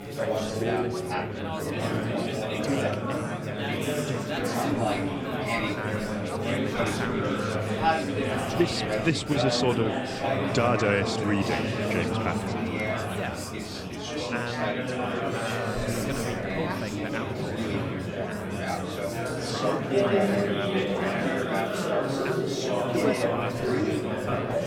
the french surrealists or william s burroughs take a um, james patterson novel and sort of make a sound mosaic out of it by chopping this, it up this was a sort of dadaist reading of james patterson yeah and uh, we were going to read the whole thing but out of order and so we, we'd try and figure out the plot as we went and there w- there were some laughs on the way